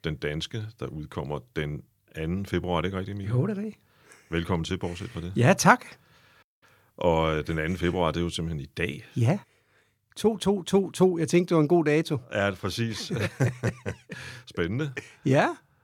Den Danske, der udkommer den 2. februar. Det er det ikke rigtigt, Mika? Jo, det er det. Velkommen til, bortset for det. Ja, tak. Og den 2. februar, det er jo simpelthen i dag. Ja, To, 2 2 2 Jeg tænkte, det var en god dato. Ja, det præcis. Spændende. Ja.